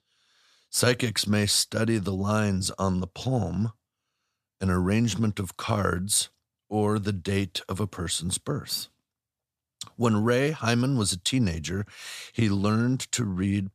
Psychics may study the lines on the palm, an arrangement of cards, or the date of a person's birth. When Ray Hyman was a teenager, he learned to read